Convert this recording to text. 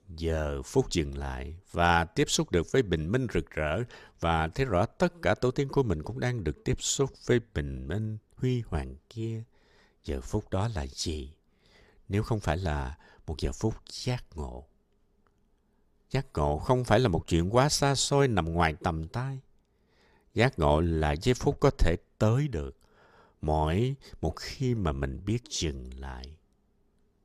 Giờ phút dừng lại và tiếp xúc được với bình minh rực rỡ và thấy rõ tất cả tổ tiên của mình cũng đang được tiếp xúc với bình minh huy hoàng kia, giờ phút đó là gì? Nếu không phải là một giờ phút giác ngộ. Giác ngộ không phải là một chuyện quá xa xôi nằm ngoài tầm tay giác ngộ là giây phút có thể tới được mỗi một khi mà mình biết dừng lại